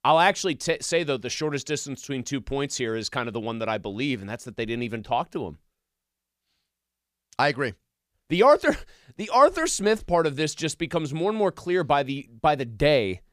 I'll actually t- say though the shortest distance between two points here is kind of the one that I believe and that's that they didn't even talk to him. I agree the arthur the arthur smith part of this just becomes more and more clear by the by the day